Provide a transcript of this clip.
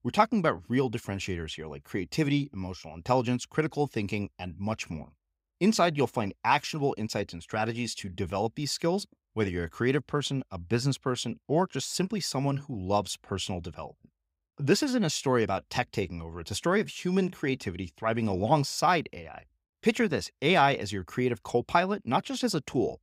We're talking about real differentiators here like creativity, emotional intelligence, critical thinking, and much more. Inside, you'll find actionable insights and strategies to develop these skills, whether you're a creative person, a business person, or just simply someone who loves personal development. This isn't a story about tech taking over. It's a story of human creativity thriving alongside AI. Picture this AI as your creative co pilot, not just as a tool,